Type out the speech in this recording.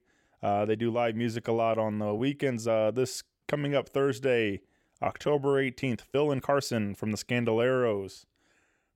Uh, they do live music a lot on the weekends. Uh, this coming up Thursday, October 18th, Phil and Carson from the Scandaleros.